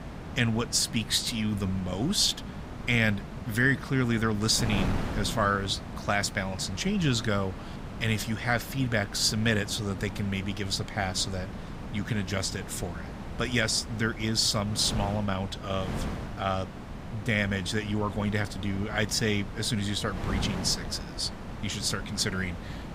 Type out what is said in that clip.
and what speaks to you the most. And very clearly, they're listening as far as class balance and changes go. And if you have feedback, submit it so that they can maybe give us a pass so that. You can adjust it for it, but yes, there is some small amount of uh, damage that you are going to have to do. I'd say as soon as you start breaching sixes, you should start considering: